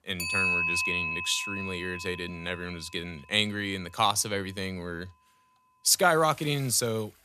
in turn, were just getting extremely irritated and everyone was getting angry and the costs of everything were skyrocketing. So